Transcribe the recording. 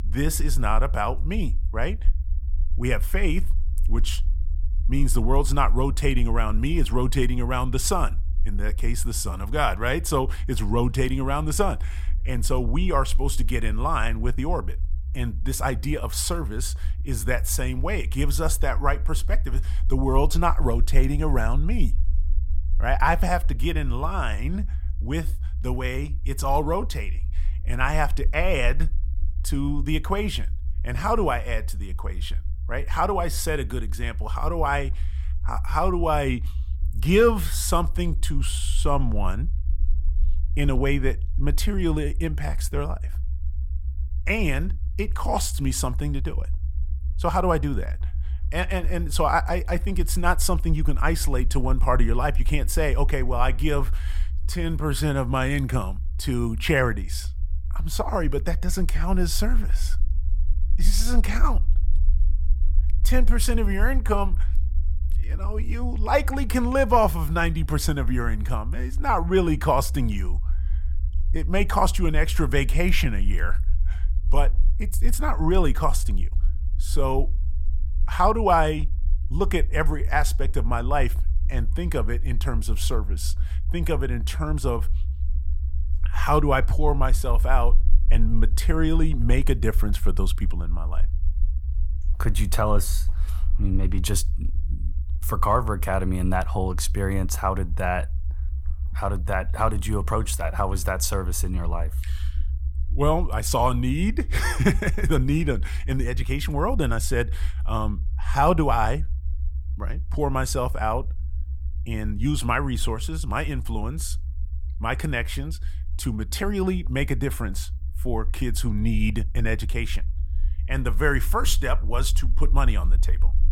this is not about me right we have faith, which means the world's not rotating around me, it's rotating around the sun. In that case, the Son of God, right? So it's rotating around the sun. And so we are supposed to get in line with the orbit. And this idea of service is that same way. It gives us that right perspective. The world's not rotating around me. Right? I have to get in line with the way it's all rotating. And I have to add to the equation. And how do I add to the equation? Right? How do I set a good example? How do I, how, how do I give something to someone in a way that materially impacts their life, and it costs me something to do it? So how do I do that? And and, and so I I think it's not something you can isolate to one part of your life. You can't say, okay, well I give ten percent of my income to charities. I'm sorry, but that doesn't count as service. This doesn't count. 10% of your income, you know, you likely can live off of 90% of your income. It's not really costing you. It may cost you an extra vacation a year, but it's it's not really costing you. So, how do I look at every aspect of my life and think of it in terms of service? Think of it in terms of how do I pour myself out and materially make a difference for those people in my life? Could you tell us, I mean, maybe just for Carver Academy and that whole experience, how did that, how did that, how did you approach that? How was that service in your life? Well, I saw a need, the need in the education world. And I said, um, how do I, right, pour myself out and use my resources, my influence, my connections to materially make a difference for kids who need an education? and the very first step was to put money on the table